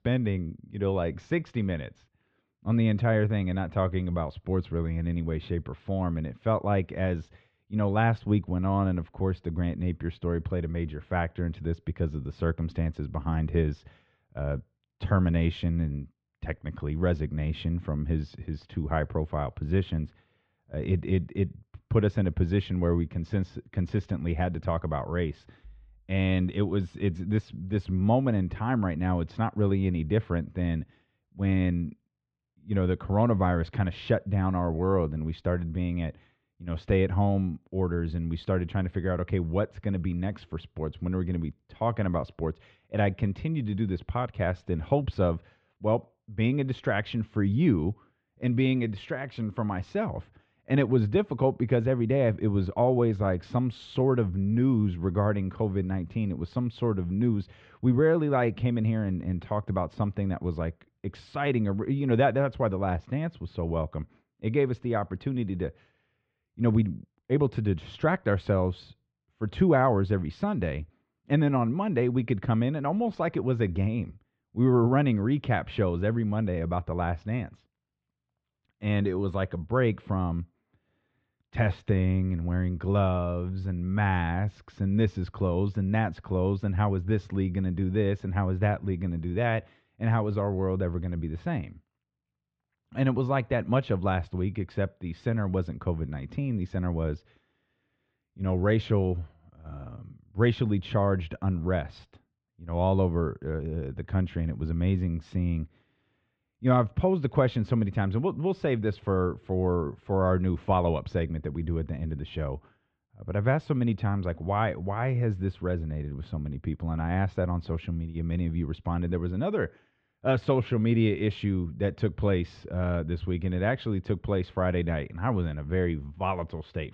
you know like 60 minutes on the entire thing and not talking about sports really in any way, shape, or form. And it felt like as you know last week went on and of course the grant napier story played a major factor into this because of the circumstances behind his uh, termination and technically resignation from his, his two high profile positions uh, it it it put us in a position where we consens- consistently had to talk about race and it was it's this this moment in time right now it's not really any different than when you know the coronavirus kind of shut down our world and we started being at you know, stay-at-home orders, and we started trying to figure out, okay, what's going to be next for sports? When are we going to be talking about sports? And I continued to do this podcast in hopes of, well, being a distraction for you and being a distraction for myself. And it was difficult because every day it was always like some sort of news regarding COVID nineteen. It was some sort of news. We rarely like came in here and, and talked about something that was like exciting, or you know, that that's why the last dance was so welcome. It gave us the opportunity to you know we'd able to distract ourselves for 2 hours every sunday and then on monday we could come in and almost like it was a game we were running recap shows every monday about the last dance and it was like a break from testing and wearing gloves and masks and this is closed and that's closed and how is this league going to do this and how is that league going to do that and how is our world ever going to be the same and it was like that much of last week, except the center wasn't covid nineteen. The center was you know racial um, racially charged unrest, you know, all over uh, the country. And it was amazing seeing, you know, I've posed the question so many times, and we'll we'll save this for for for our new follow up segment that we do at the end of the show. Uh, but I've asked so many times, like why why has this resonated with so many people? And I asked that on social media. Many of you responded, there was another. A social media issue that took place uh, this week. And it actually took place Friday night. And I was in a very volatile